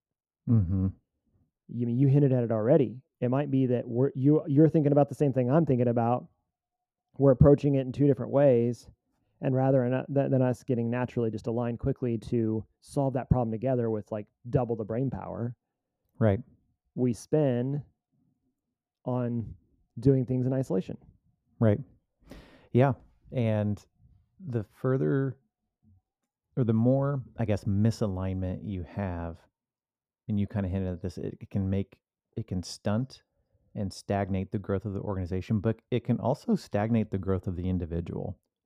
Mm-hmm. You I mean you hinted at it already. It might be that we you you're thinking about the same thing I'm thinking about. We're approaching it in two different ways, and rather than, than us getting naturally just aligned quickly to solve that problem together with like double the brain power, right? We spend on doing things in isolation, right? Yeah, and the further or the more I guess misalignment you have, and you kind of hinted at this, it, it can make it can stunt and stagnate the growth of the organization but it can also stagnate the growth of the individual